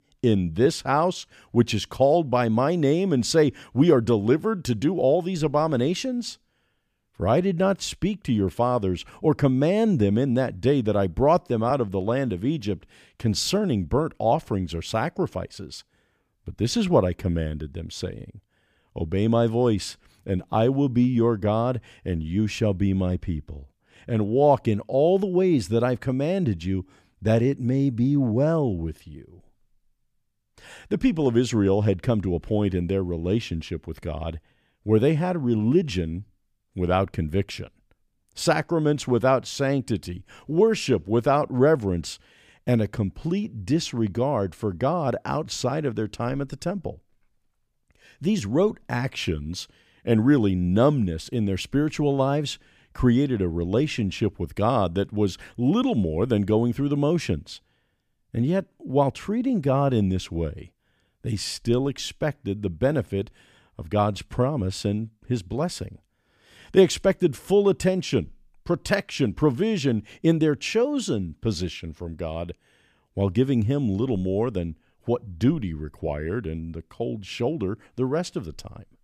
in this house which is called by my name, and say, We are delivered to do all these abominations? For I did not speak to your fathers or command them in that day that I brought them out of the land of Egypt concerning burnt offerings or sacrifices. But this is what I commanded them, saying, Obey my voice, and I will be your God, and you shall be my people, and walk in all the ways that I have commanded you, that it may be well with you. The people of Israel had come to a point in their relationship with God where they had religion without conviction, sacraments without sanctity, worship without reverence. And a complete disregard for God outside of their time at the temple. These rote actions and really numbness in their spiritual lives created a relationship with God that was little more than going through the motions. And yet, while treating God in this way, they still expected the benefit of God's promise and His blessing. They expected full attention protection provision in their chosen position from god while giving him little more than what duty required and the cold shoulder the rest of the time